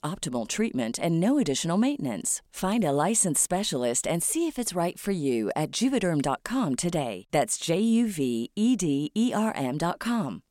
optimal treatment and no additional maintenance. Find a licensed specialist and see if it's right for you at Juvederm.com today. That's J-U-V-E-D-E-R-M.com.